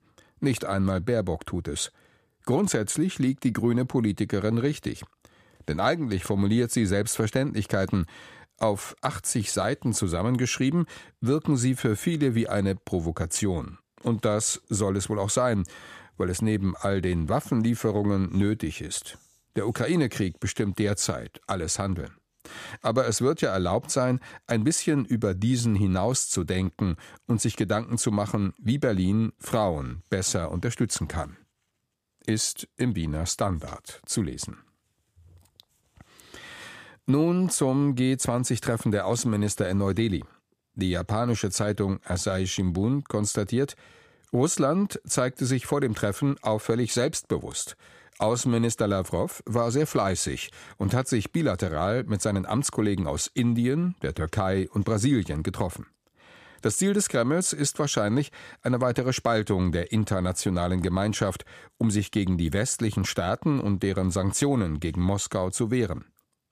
Nicht einmal Baerbock tut es. Grundsätzlich liegt die grüne Politikerin richtig. Denn eigentlich formuliert sie Selbstverständlichkeiten. Auf 80 Seiten zusammengeschrieben wirken sie für viele wie eine Provokation. Und das soll es wohl auch sein, weil es neben all den Waffenlieferungen nötig ist. Der Ukraine-Krieg bestimmt derzeit alles Handeln aber es wird ja erlaubt sein ein bisschen über diesen hinauszudenken und sich Gedanken zu machen, wie Berlin Frauen besser unterstützen kann, ist im Wiener Standard zu lesen. Nun zum G20 Treffen der Außenminister in Neu Delhi. Die japanische Zeitung Asahi Shimbun konstatiert, Russland zeigte sich vor dem Treffen auffällig selbstbewusst. Außenminister Lavrov war sehr fleißig und hat sich bilateral mit seinen Amtskollegen aus Indien, der Türkei und Brasilien getroffen. Das Ziel des Kremls ist wahrscheinlich eine weitere Spaltung der internationalen Gemeinschaft, um sich gegen die westlichen Staaten und deren Sanktionen gegen Moskau zu wehren.